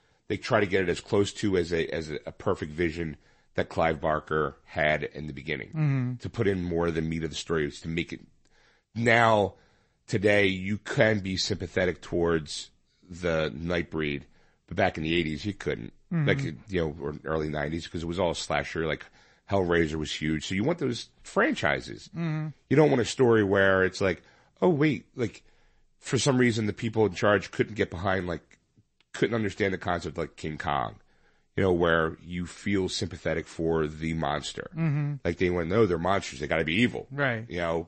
they try to get it as close to as a as a perfect vision that Clive Barker had in the beginning mm-hmm. to put in more of the meat of the story was to make it. Now, today, you can be sympathetic towards the Nightbreed, but back in the '80s, you couldn't. Mm-hmm. Like you know, early '90s, because it was all slasher. Like Hellraiser was huge, so you want those franchises. Mm-hmm. You don't yeah. want a story where it's like, oh wait, like for some reason the people in charge couldn't get behind, like couldn't understand the concept, like King Kong. You know where you feel sympathetic for the monster, mm-hmm. like they went, no, they're monsters. They got to be evil, right? You know,